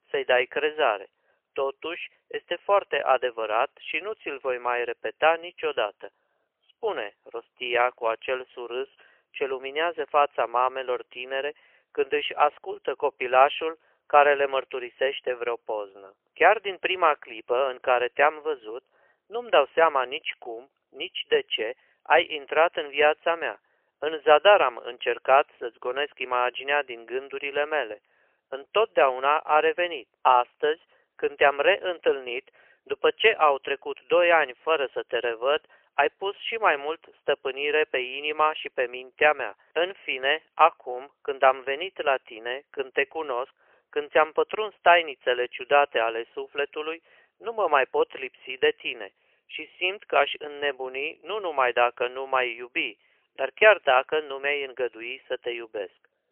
să-i dai crezare. Totuși, este foarte adevărat și nu ți-l voi mai repeta niciodată. Spune, rostia cu acel surâs ce luminează fața mamelor tinere când își ascultă copilașul care le mărturisește vreo poznă. Chiar din prima clipă în care te-am văzut, nu-mi dau seama nici cum, nici de ce, ai intrat în viața mea. În zadar am încercat să-ți gonesc imaginea din gândurile mele. Întotdeauna a revenit. Astăzi, când te-am reîntâlnit, după ce au trecut doi ani fără să te revăd, ai pus și mai mult stăpânire pe inima și pe mintea mea. În fine, acum, când am venit la tine, când te cunosc, când ți-am pătruns tainițele ciudate ale sufletului, nu mă mai pot lipsi de tine și simt că aș înnebuni nu numai dacă nu mai iubi, dar chiar dacă nu mi-ai îngădui să te iubesc.